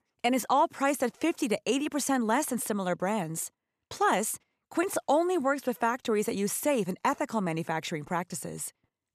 And it's all priced at 50 to 80% less than similar brands. Plus, Quince only works with factories that use safe and ethical manufacturing practices.